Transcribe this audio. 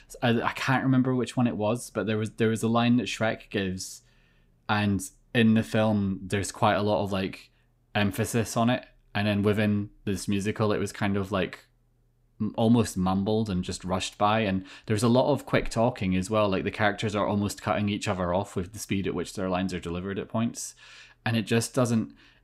I can't remember which one it was, but there was there was a line that Shrek gives, and in the film there's quite a lot of like emphasis on it. And then within this musical, it was kind of like m- almost mumbled and just rushed by, and there's a lot of quick talking as well. Like the characters are almost cutting each other off with the speed at which their lines are delivered at points, and it just doesn't.